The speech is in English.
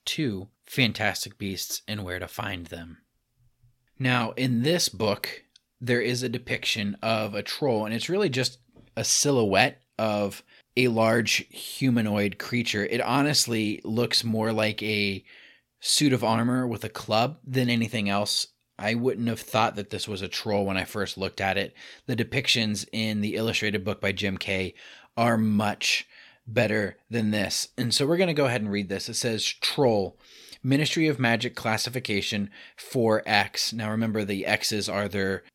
to Fantastic Beasts and where to find them. Now, in this book there is a depiction of a troll and it's really just a silhouette of a large humanoid creature it honestly looks more like a suit of armor with a club than anything else i wouldn't have thought that this was a troll when i first looked at it the depictions in the illustrated book by jim kay are much better than this and so we're going to go ahead and read this it says troll Ministry of Magic classification 4X. Now remember, the X's are their